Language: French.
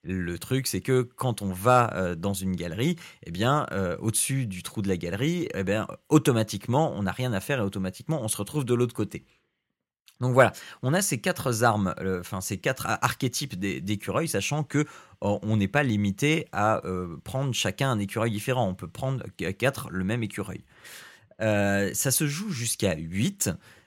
Le truc c'est que quand on va dans une galerie, et eh bien euh, au-dessus du trou de la galerie, eh bien, automatiquement on n'a rien à faire et automatiquement on se retrouve de l'autre côté. Donc voilà, on a ces quatre armes, enfin euh, ces quatre archétypes écureuils, sachant que euh, on n'est pas limité à euh, prendre chacun un écureuil différent. On peut prendre quatre le même écureuil. Euh, ça se joue jusqu'à 8, euh, et